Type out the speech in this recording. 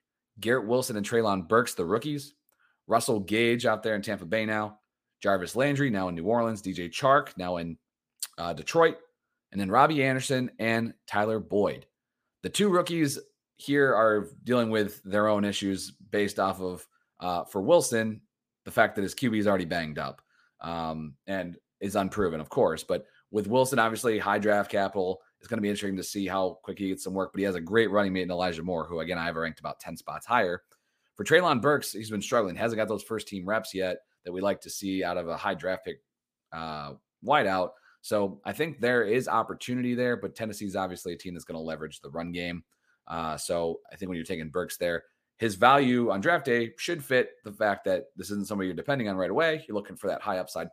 Garrett Wilson, and Traylon Burks, the rookies. Russell Gage out there in Tampa Bay now. Jarvis Landry now in New Orleans. DJ Chark now in uh, Detroit. And then Robbie Anderson and Tyler Boyd. The two rookies here are dealing with their own issues based off of, uh, for Wilson, the fact that his QB is already banged up um, and is unproven, of course. But with Wilson, obviously, high draft capital. It's going to be interesting to see how quick he gets some work, but he has a great running mate in Elijah Moore, who again I have ranked about ten spots higher. For Traylon Burks, he's been struggling; hasn't got those first team reps yet that we like to see out of a high draft pick uh, wideout. So I think there is opportunity there, but Tennessee's obviously a team that's going to leverage the run game. Uh, so I think when you're taking Burks there, his value on draft day should fit the fact that this isn't somebody you're depending on right away. You're looking for that high upside